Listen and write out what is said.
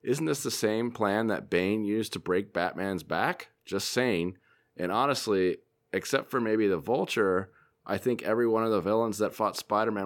Isn't this the same plan that Bane used to break Batman's back? Just saying. And honestly, except for maybe the Vulture, I think every one of the villains that fought Spider